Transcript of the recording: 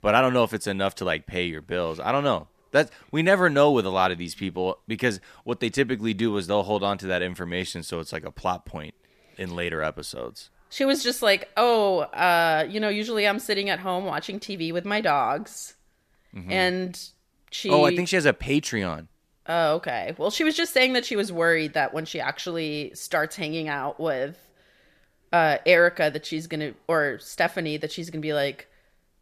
but I don't know if it's enough to like pay your bills. I don't know. That's we never know with a lot of these people because what they typically do is they'll hold on to that information so it's like a plot point in later episodes. She was just like, "Oh, uh, you know, usually I'm sitting at home watching TV with my dogs." Mm-hmm. and she Oh, I think she has a Patreon. Oh, okay. Well, she was just saying that she was worried that when she actually starts hanging out with uh, Erica that she's going to or Stephanie that she's going to be like